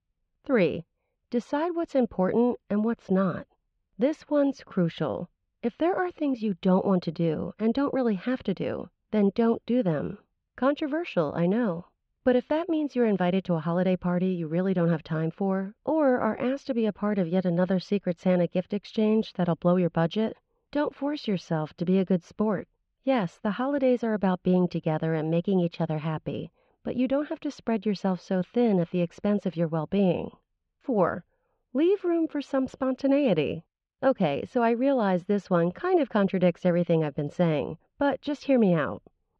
3. Decide what's important and what's not. This one's crucial. If there are things you don't want to do and don't really have to do, then don't do them. Controversial, I know. But if that means you're invited to a holiday party you really don't have time for, or are asked to be a part of yet another secret Santa gift exchange that'll blow your budget, don't force yourself to be a good sport. Yes, the holidays are about being together and making each other happy, but you don't have to spread yourself so thin at the expense of your well-being. 4. Leave room for some spontaneity. Okay, so I realize this one kind of contradicts everything I've been saying, but just hear me out.